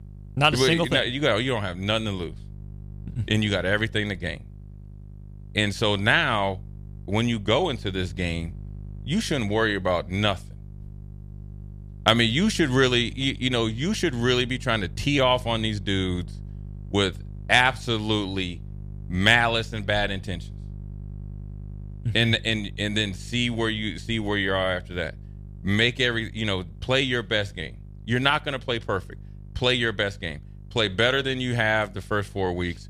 Not a but single thing. You, got, you don't have nothing to lose. Mm-hmm. And you got everything to gain. And so now, when you go into this game, you shouldn't worry about nothing. I mean, you should really, you know, you should really be trying to tee off on these dudes with absolutely malice and bad intentions. Mm-hmm. And and and then see where you see where you are after that. Make every, you know, play your best game. You're not going to play perfect. Play your best game. Play better than you have the first four weeks,